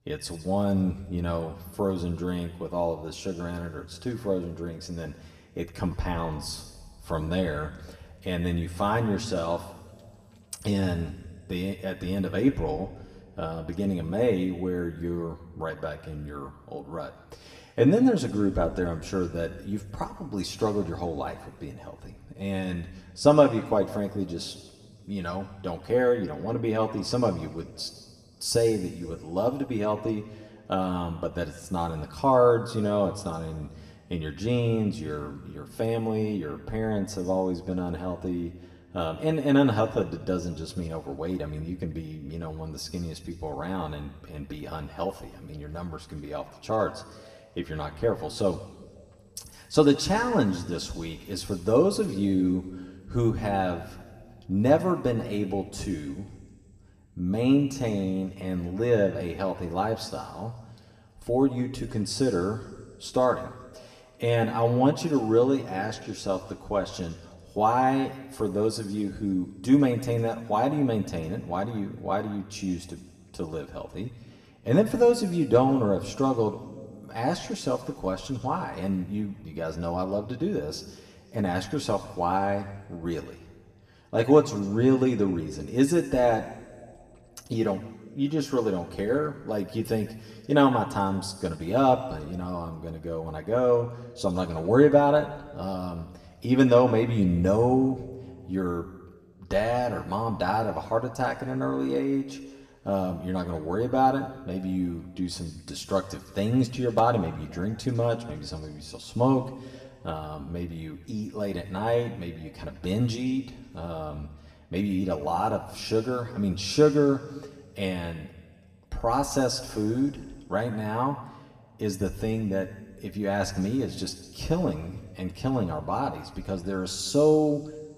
it's one you know frozen drink with all of the sugar in it or it's two frozen drinks and then it compounds from there and then you find yourself in the at the end of april uh, beginning of May, where you're right back in your old rut, and then there's a group out there. I'm sure that you've probably struggled your whole life with being healthy, and some of you, quite frankly, just you know, don't care. You don't want to be healthy. Some of you would say that you would love to be healthy, um, but that it's not in the cards. You know, it's not in in your genes. Your your family, your parents, have always been unhealthy. Um, and and unhealthy doesn't just mean overweight. I mean, you can be, you know, one of the skinniest people around and and be unhealthy. I mean, your numbers can be off the charts if you're not careful. So, so the challenge this week is for those of you who have never been able to maintain and live a healthy lifestyle for you to consider starting. And I want you to really ask yourself the question why for those of you who do maintain that why do you maintain it why do you why do you choose to to live healthy and then for those of you who don't or have struggled ask yourself the question why and you you guys know i love to do this and ask yourself why really like what's really the reason is it that you don't you just really don't care. Like, you think, you know, my time's going to be up, but you know, I'm going to go when I go. So, I'm not going to worry about it. Um, even though maybe you know your dad or mom died of a heart attack at an early age, um, you're not going to worry about it. Maybe you do some destructive things to your body. Maybe you drink too much. Maybe some of you still smoke. Um, maybe you eat late at night. Maybe you kind of binge eat. Um, maybe you eat a lot of sugar. I mean, sugar and processed food right now is the thing that if you ask me is just killing and killing our bodies because there are so